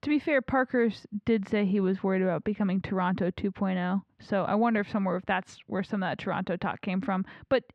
to be fair Parker did say he was worried about becoming toronto 2.0 so i wonder if somewhere if that's where some of that toronto talk came from but